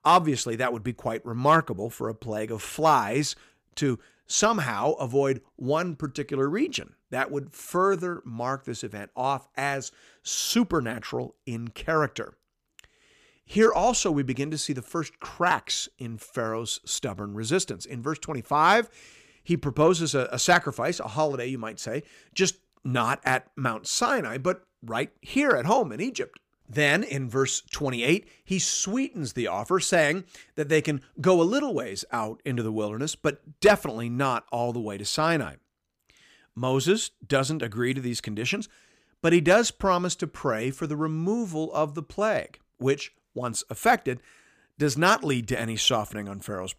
Obviously, that would be quite remarkable for a plague of flies to somehow avoid one particular region that would further mark this event off as supernatural in character. Here also we begin to see the first cracks in Pharaoh's stubborn resistance. In verse 25, he proposes a, a sacrifice, a holiday you might say, just not at Mount Sinai, but right here at home in Egypt. Then in verse 28, he sweetens the offer saying that they can go a little ways out into the wilderness, but definitely not all the way to Sinai. Moses doesn't agree to these conditions, but he does promise to pray for the removal of the plague, which, once affected, does not lead to any softening on Pharaoh's